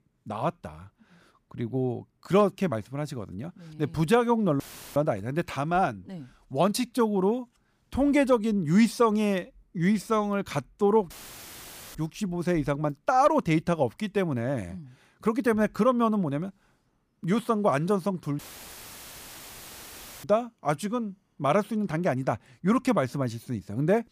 나왔다 그리고 그렇게 말씀을 하시거든요. 네. 근데 부작용 논란도 아니다. 근데 다만 네. 원칙적으로 통계적인 유의성의 유의성을 갖도록 65세 이상만 따로 데이터가 없기 때문에 그렇기 때문에 그런 면은 뭐냐면 유의성과 안전성 둘다 아직은 말할 수 있는 단계 아니다 이렇게 말씀하실 수는 있어. 그런데